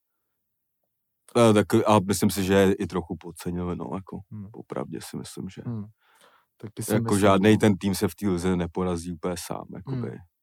Hmm. A myslím si, že je i trochu podceňoveno. Jako hmm. Opravdě si myslím, že. Hmm. Tak ty jako myslím, žádný no. ten tým se v té lze neporazí úplně sám, jakoby.